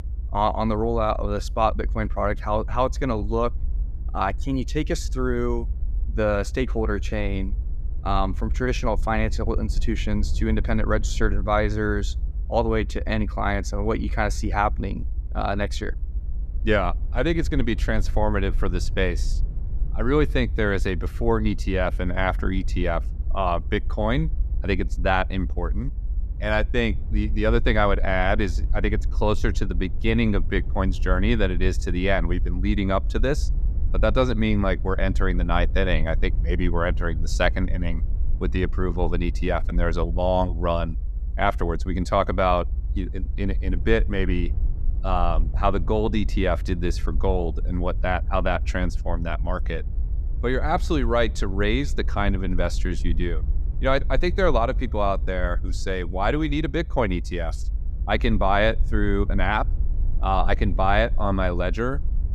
on the rollout of the spot bitcoin product how how it's going to look uh can you take us through the stakeholder chain um from traditional financial institutions to independent registered advisors all the way to any clients and what you kind of see happening uh next year yeah i think it's going to be transformative for the space I really think there is a before ETF and after ETF uh, Bitcoin. I think it's that important, and I think the, the other thing I would add is I think it's closer to the beginning of Bitcoin's journey than it is to the end. We've been leading up to this, but that doesn't mean like we're entering the ninth inning. I think maybe we're entering the second inning with the approval of an ETF, and there's a long run afterwards. We can talk about in in, in a bit maybe. Um, how the gold ETF did this for gold and what that how that transformed that market, but you're absolutely right to raise the kind of investors you do. You know, I, I think there are a lot of people out there who say, "Why do we need a Bitcoin ETF? I can buy it through an app. Uh, I can buy it on my ledger,"